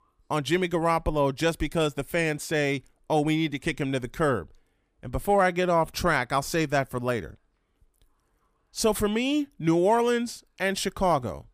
on Jimmy Garoppolo just because the fans say, oh, we need to kick him to the curb. And before I get off track, I'll save that for later. So for me, New Orleans and Chicago.